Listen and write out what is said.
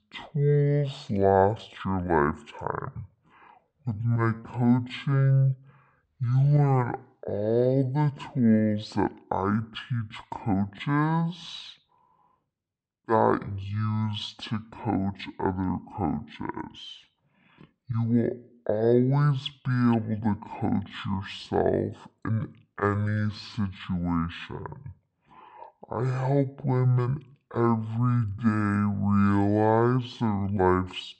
tools last your lifetime with my coaching you learn all the tools that i teach coaches that use to coach other coaches you will always be able to coach yourself in any situation. I help women every day realize their life's